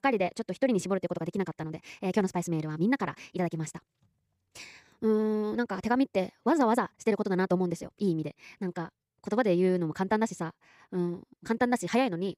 かりでちょっと一人に絞るっていうことができなかったので、えー、今日のスパイスメールはみんなからいただきましたうんなんか手紙ってわわざわざしてることとだなな思うんでですよいい意味でなんか言葉で言うのも簡単だしさ、うん、簡単だし早いのに